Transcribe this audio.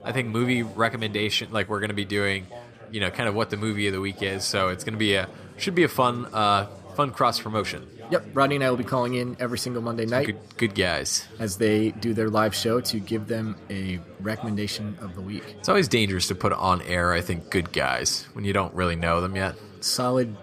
I think movie recommendation, like we're going to be doing, you know, kind of what the movie of the week is. So it's going to be a should be a fun. Uh, Fun cross promotion. Yep, Rodney and I will be calling in every single Monday some night. Good, good guys, as they do their live show, to give them a recommendation of the week. It's always dangerous to put on air. I think good guys when you don't really know them yet. Solid